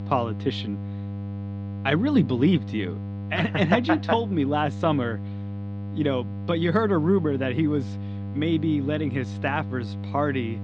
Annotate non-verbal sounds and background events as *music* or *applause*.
politician, I really believed you. And, and had you *laughs* told me last summer, you know, but you heard a rumor that he was maybe letting his staffers party.